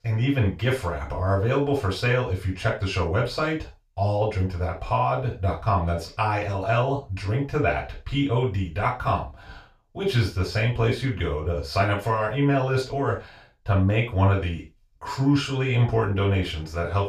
and even gift wrap, are available for sale if you check the show website. All drink to that pod.com. That's I L L drink to that pod.com, which is the same place you'd go to sign up for our email list or to make one of the crucially important donations that help